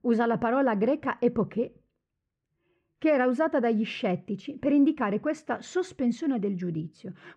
usa la parola greca epoché che era usata dagli scettici per indicare questa sospensione del giudizio,